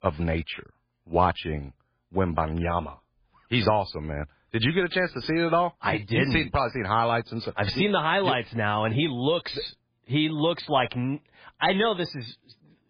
of nature. Watching Wimbanyama. he's awesome, man. Did you get a chance to see it at all? I didn't. Seen, probably seen highlights and stuff. So. I've he, seen the highlights you, now, and he looks. The, he looks like. I know this is.